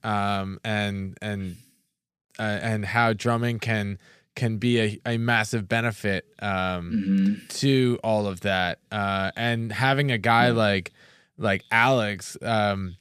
and and uh, and how drumming can can be a, a massive benefit um mm-hmm. to all of that uh and having a guy mm-hmm. like like Alex um